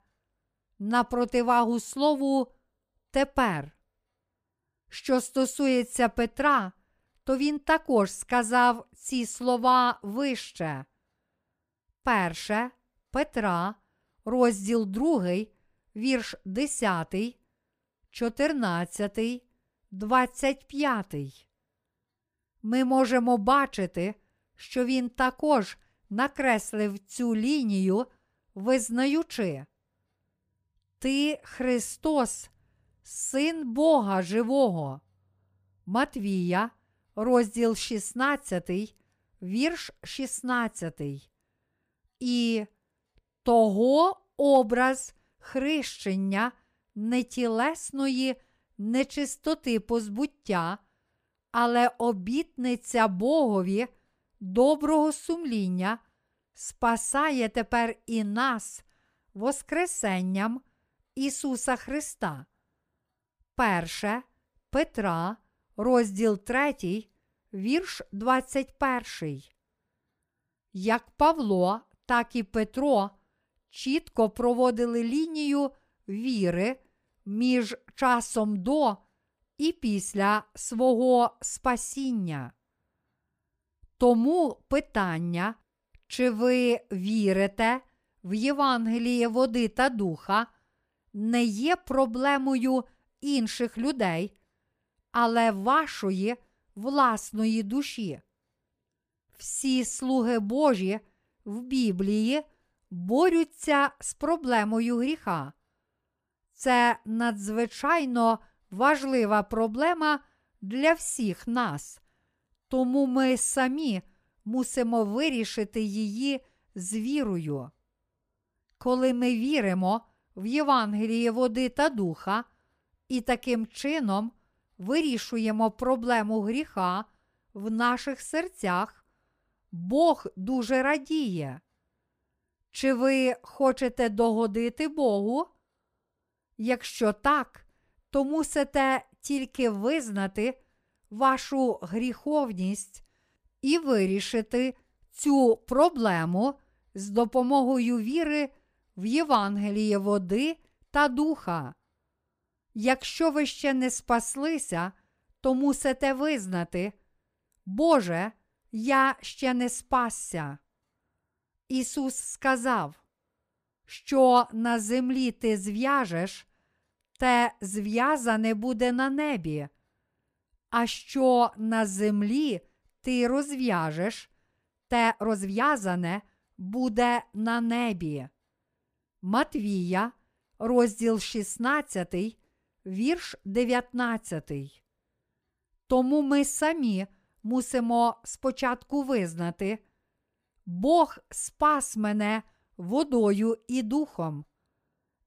напротивагу слову, тепер, що стосується Петра, то він також сказав ці слова вище. 1 Петра, розділ 2, вірш 10, 14, 25. Ми можемо бачити, що він також накреслив цю лінію, визнаючи. Ти Христос, Син Бога живого, Матвія. Розділ 16, вірш 16. І того образ хрищення нетілесної нечистоти, позбуття, але обітниця Богові, доброго сумління, спасає тепер і нас Воскресенням Ісуса Христа. Перше Петра. Розділ 3, вірш 21. Як Павло, так і Петро чітко проводили лінію віри між часом до і після свого спасіння. Тому питання: чи ви вірите в Євангеліє води та духа, не є проблемою інших людей? Але вашої власної душі. Всі слуги Божі в Біблії борються з проблемою гріха. Це надзвичайно важлива проблема для всіх нас. Тому ми самі мусимо вирішити її з вірою, коли ми віримо в Євангеліє води та духа і таким чином. Вирішуємо проблему гріха в наших серцях. Бог дуже радіє. Чи ви хочете догодити Богу? Якщо так, то мусите тільки визнати вашу гріховність і вирішити цю проблему з допомогою віри в Євангелії води та духа. Якщо ви ще не спаслися, то мусите визнати, Боже, я ще не спасся. Ісус сказав, що на землі ти зв'яжеш, те зв'язане буде на небі. А що на землі ти розв'яжеш, те розв'язане буде на небі. Матвія Розділ 16, вірш 19. Тому ми самі мусимо спочатку визнати, Бог спас мене водою і духом.